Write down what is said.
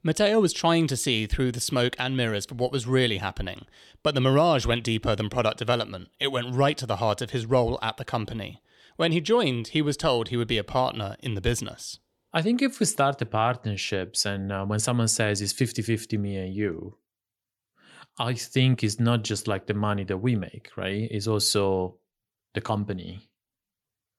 mateo was trying to see through the smoke and mirrors for what was really happening. but the mirage went deeper than product development. it went right to the heart of his role at the company. when he joined, he was told he would be a partner in the business. i think if we start the partnerships and uh, when someone says it's 50-50 me and you, i think it's not just like the money that we make, right? it's also the company,